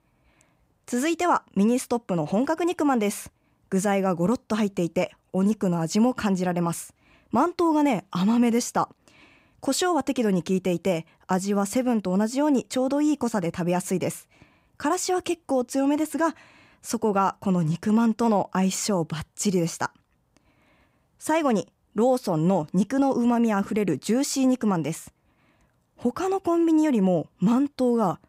。続いてはミニストップの本格肉まんです。具材がゴロッと入っていてお肉の味も感じられますマンがね甘めでした胡椒は適度に効いていて味はセブンと同じようにちょうどいい濃さで食べやすいですからしは結構強めですがそこがこの肉マンとの相性バッチリでした最後にローソンの肉の旨味あふれるジューシー肉クマです他のコンビニよりもマンが